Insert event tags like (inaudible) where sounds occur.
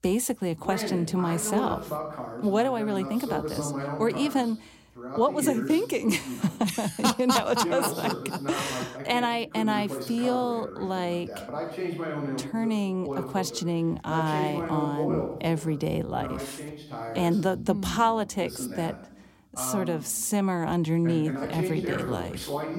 basically a question to myself, what do I really think about this? Or even what was I thinking? (laughs) you know, was like (laughs) And I and I feel like turning a questioning eye on everyday life and the, the mm. politics that sort of simmer underneath everyday life.